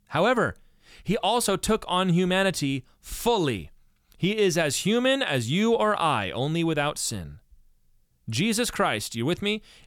however. He also took on humanity fully. He is as human as you or I, only without sin. Jesus Christ, you with me,